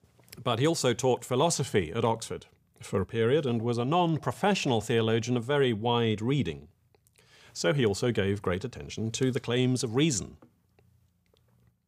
But he also taught philosophy at Oxford. For a period, and was a non professional theologian of very wide reading. So he also gave great attention to the claims of reason.